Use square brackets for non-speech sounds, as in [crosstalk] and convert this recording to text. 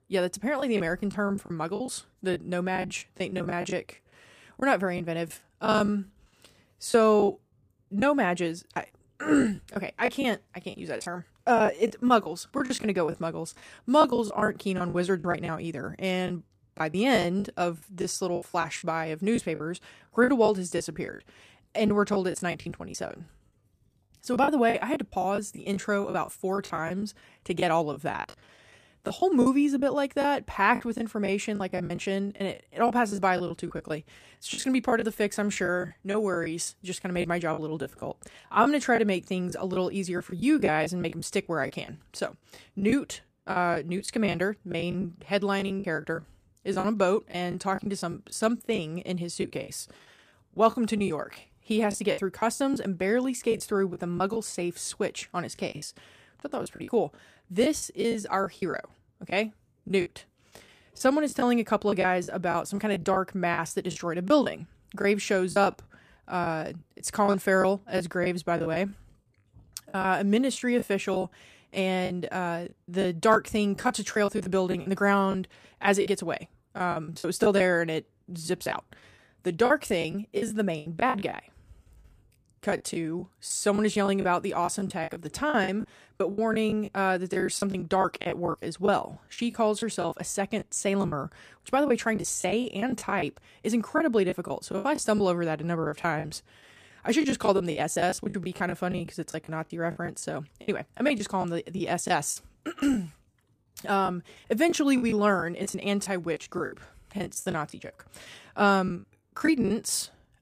Yeah, that's apparently the American term for muggles. The nomadge th- no magic. We're not very inventive. Um, so nomadges I [clears throat] okay, I can't I can't use that term. Uh, it's muggles. We're just gonna go with muggles. Muggles aren't keen on wizards right now either. And by the end of this little flash by of newspapers, Grindelwald has disappeared. And we're told it's 1927. So by the way, I had to pause the intro about four times to get all of that the whole movie's a bit like that packed with information like i mentioned and it, it all passes by a little too quickly it's just going to be part of the fix i'm sure no worries just kind of made my job a little difficult i'm going to try to make things a little easier for you guys and make them stick where i can so newt uh, newt's commander main headlining character is on a boat and talking to some something in his suitcase welcome to new york he has to get through customs and barely skates through with a muggle safe switch on his case which I thought that was pretty cool. This is our hero, okay? Newt. Someone is telling a couple of guys about some kind of dark mass that destroyed a building. Graves shows up. Uh, it's Colin Farrell as Graves, by the way. Uh, a ministry official, and uh, the dark thing cuts a trail through the building and the ground as it gets away. Um, so it's still there and it zips out. The dark thing is the main bad guy. Cut to someone is yelling about the awesome tech of the time, but warning uh, that there's something dark at work as well. She calls herself a second Salemer, which, by the way, trying to say and type is incredibly difficult. So, if I stumble over that a number of times, I should just call them the SS, which would be kind of funny because it's like a Nazi reference. So, anyway, I may just call them the, the SS. [clears throat] um, eventually, we learn it's an anti witch group, hence the Nazi joke. Um, Credence.